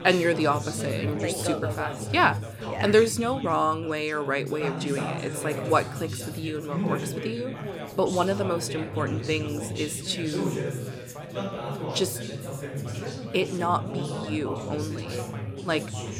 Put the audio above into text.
and you're the opposite and you're just like, super go, go, fast go. Yeah. yeah and there's no wrong way or right way of doing it it's like yeah. what clicks with you and what works with you but one of the most important things is to just it not be you only mm-hmm. like